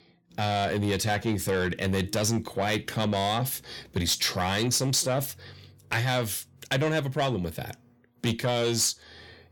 uh, in the attacking third and it doesn't quite come off but he's trying some stuff i have i don't have a problem with that because